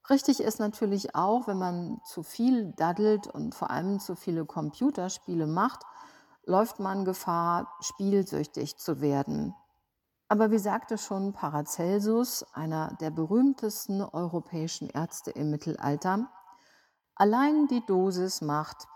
Richtig ist natürlich auch, wenn man zu viel daddelt und vor allem zu viele Computerspiele macht, läuft man Gefahr, spielsüchtig zu werden. Aber wie sagte schon Paracelsus, einer der berühmtesten europäischen Ärzte im Mittelalter, allein die Dosis macht,